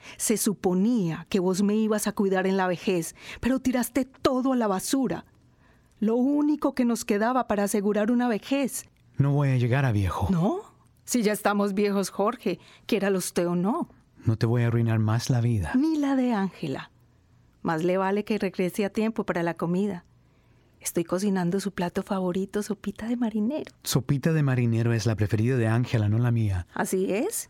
Se suponía que vos me ibas a cuidar en la vejez, pero tiraste todo a la basura. Lo único que nos quedaba para asegurar una vejez. No voy a llegar a viejo. No si ya estamos viejos, jorge, qué usted o no? no te voy a arruinar más la vida, ni la de ángela. más le vale que regrese a tiempo para la comida. estoy cocinando su plato favorito, sopita de marinero. sopita de marinero es la preferida de ángela, no la mía. así es.